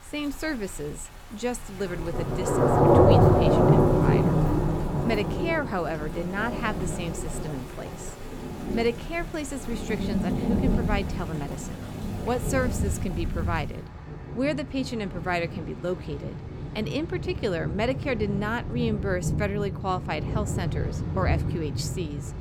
Same services, just delivered with a distance between the patient and provider. Medicare, however, did not have the same system in place. Medicare places restrictions on who can provide telemedicine, what services can be provided. Where the patient and provider can be located, and in particular, Medicare did not reimburse federally qualified health centers, or FQHCs,